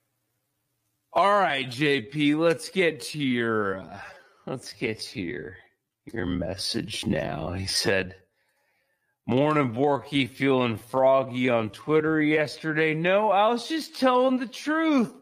all right jp let's get to your uh, let's get to your your message now he said morning borky feeling froggy on twitter yesterday no i was just telling the truth